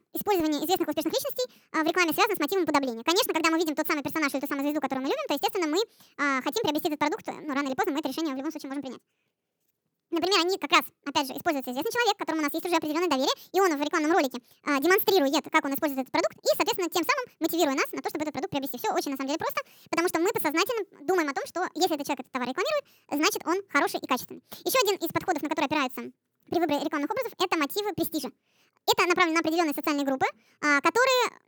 использование известных и успешных личностей ä, в рекламе связано с мотивом подобления. Конечно, когда мы видим тот самый персонаж или ту самую звезду, которую мы любим, то, естественно, мы ä, хотим приобрести этот продукт, но рано или поздно мы это решение в любом случае можем принять. Например, они как раз, опять же, используется известный человек, которому у нас есть уже определенное доверие, и он в рекламном ролике э, демонстрирует, как он использует этот продукт, и, соответственно, тем самым мотивируя нас на то, чтобы этот продукт приобрести. Все очень, на самом деле, просто, потому что мы подсознательно думаем о том, что если этот человек этот товар рекламирует, значит, он хороший и качественный. Еще один из подходов, на который опираются при выборе рекламных образов, это мотивы престижа. Это направлено на определенные социальные группы, которые